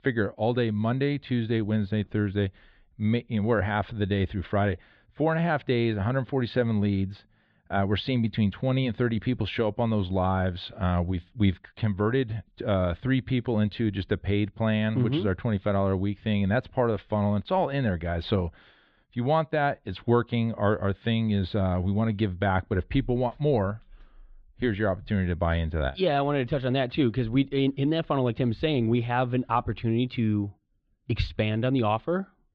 figure all day Monday, Tuesday, Wednesday, Thursday, may, and we're half of the day through Friday. Four and a half days, 147 leads. Uh, we're seeing between twenty and thirty people show up on those lives. Uh, we've we've converted uh, three people into just a paid plan, mm-hmm. which is our twenty five dollars a week thing, and that's part of the funnel. And it's all in there, guys. So if you want that, it's working. Our our thing is uh, we want to give back, but if people want more, here's your opportunity to buy into that. Yeah, I wanted to touch on that too because we in, in that funnel, like Tim's saying, we have an opportunity to expand on the offer